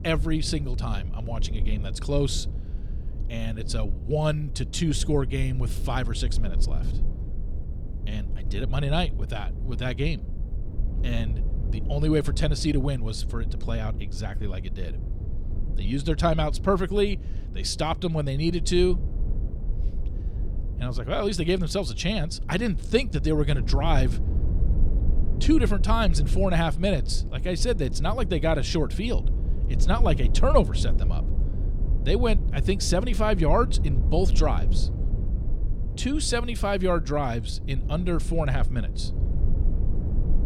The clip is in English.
every single time i'm watching a game that's close and it's a one to two score game with five or six minutes left and I did it Monday night with that, with that game. And the only way for Tennessee to win was for it to play out exactly like it did. They used their timeouts perfectly, they stopped them when they needed to. And I was like, well, at least they gave themselves a chance. I didn't think that they were going to drive two different times in four and a half minutes. Like I said, it's not like they got a short field, it's not like a turnover set them up. They went, I think, 75 yards in both drives. Two 75 yard drives in under four and a half minutes.